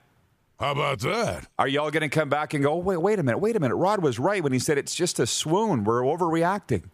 how about that are y'all gonna come back and go wait, wait a minute wait a minute rod was right when he said it's just a swoon we're overreacting